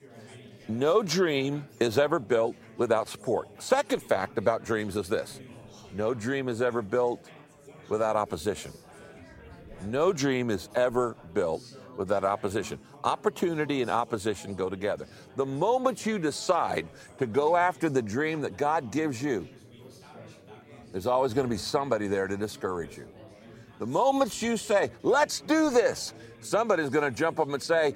no dream is ever built without support. Second fact about dreams is this. No dream is ever built without opposition. No dream is ever built without opposition. Opportunity and opposition go together. The moment you decide to go after the dream that God gives you, there's always going to be somebody there to discourage you. The moment you say, let's do this, somebody's going to jump up and say,